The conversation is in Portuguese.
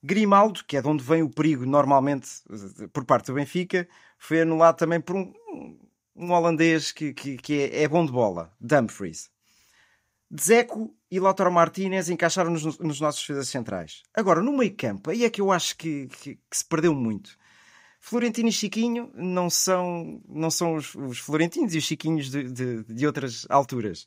Grimaldo, que é de onde vem o perigo normalmente por parte do Benfica, foi anulado também por um... Um holandês que, que, que é, é bom de bola Dumfries Dzeko e Lautaro Martinez Encaixaram nos, nos nossos feiras centrais Agora no meio campo Aí é que eu acho que, que, que se perdeu muito Florentino e Chiquinho Não são não são os, os Florentinos e os Chiquinhos de, de, de outras alturas